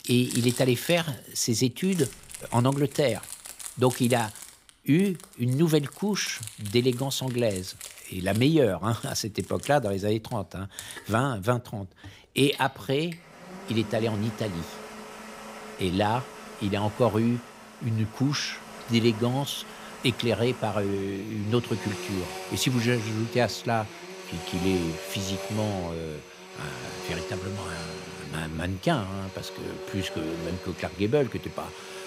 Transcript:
et il est allé faire ses études en Angleterre. Donc il a eu une nouvelle couche d'élégance anglaise, et la meilleure hein, à cette époque-là, dans les années 30, hein, 20, 20, 30. Et après, il est allé en Italie. Et là, il a encore eu une couche d'élégance éclairée par une autre culture. Et si vous ajoutez à cela qu'il est physiquement véritablement un mannequin. Hein, parce que, plus que, même que Clark Gable, qui était pas...